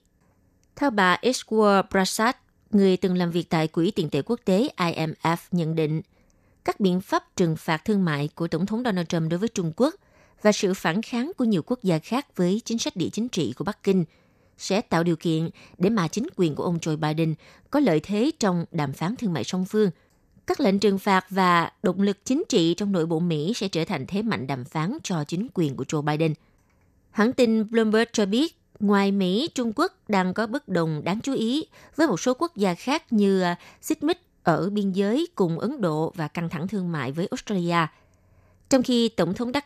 Theo bà Esquire Prasad, người từng làm việc tại Quỹ Tiền tệ Quốc tế IMF nhận định, các biện pháp trừng phạt thương mại của Tổng thống Donald Trump đối với Trung Quốc – và sự phản kháng của nhiều quốc gia khác với chính sách địa chính trị của Bắc Kinh sẽ tạo điều kiện để mà chính quyền của ông Joe Biden có lợi thế trong đàm phán thương mại song phương. Các lệnh trừng phạt và động lực chính trị trong nội bộ Mỹ sẽ trở thành thế mạnh đàm phán cho chính quyền của Joe Biden. Hãng tin Bloomberg cho biết, ngoài Mỹ, Trung Quốc đang có bất đồng đáng chú ý với một số quốc gia khác như Sydney ở biên giới cùng Ấn Độ và căng thẳng thương mại với Australia. Trong khi Tổng thống đắc